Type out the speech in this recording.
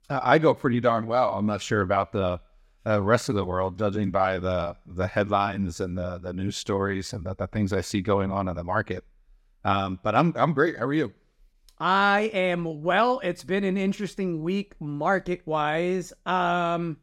Uh, I go pretty darn well. I'm not sure about the uh, rest of the world, judging by the, the headlines and the the news stories and about the things I see going on in the market. Um, but I'm I'm great. How are you? I am well. It's been an interesting week market wise. Um,